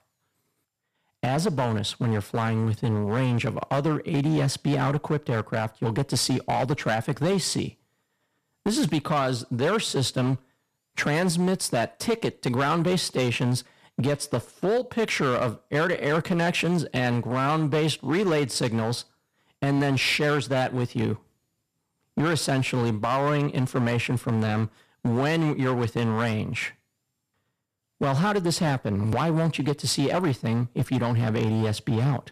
As a bonus, when you're flying within range of other ADSB out equipped aircraft, you'll get to see all the traffic they see. This is because their system transmits that ticket to ground based stations, gets the full picture of air to air connections and ground based relayed signals, and then shares that with you you're essentially borrowing information from them when you're within range well how did this happen why won't you get to see everything if you don't have adsb out